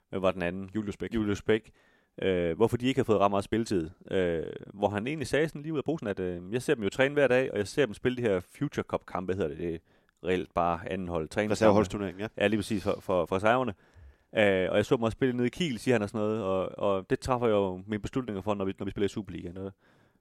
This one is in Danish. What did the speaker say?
uh, var den anden? Julius Bæk. Julius Beck. Øh, hvorfor de ikke har fået rammer af spilletid. Øh, hvor han egentlig sagde sådan lige ud af posen, at øh, jeg ser dem jo træne hver dag, og jeg ser dem spille det her Future Cup-kampe, hedder det. Det er reelt bare anden hold. Reserveholdsturnering, ja. Ja, lige præcis for, for, for øh, og jeg så dem også spille nede i Kiel, siger han og sådan noget. Og, og, det træffer jeg jo mine beslutninger for, når vi, når vi spiller i Superliga. Noget.